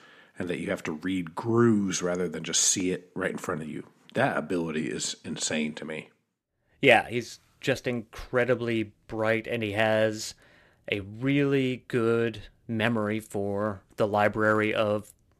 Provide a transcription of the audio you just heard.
and that you have to read grooves rather than just see it right in front of you. That ability is insane to me. Yeah, he's just incredibly bright and he has a really good memory for the library of